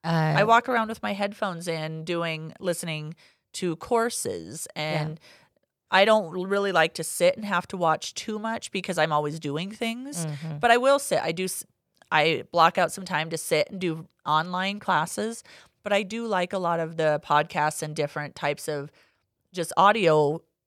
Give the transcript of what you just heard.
Uh, I walk around with my headphones in, doing listening to courses and. Yeah. I don't really like to sit and have to watch too much because I'm always doing things, mm-hmm. but I will sit. I do, I block out some time to sit and do online classes, but I do like a lot of the podcasts and different types of just audio